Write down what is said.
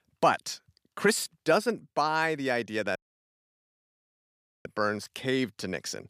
But Chris doesn't buy the idea that Burns caved to Nixon.